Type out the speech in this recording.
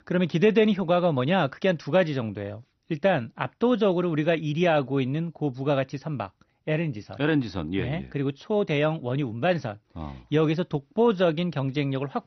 그러면 기대되는 효과가 뭐냐. 크게 한두 가지 정도예요. 일단 압도적으로 우리가 1위하고 있는 고부가가치 선박. lng선, lng선, 예, 네. 그리고 초대형 원유 운반선. 어. 여기서 독보적인 경쟁력을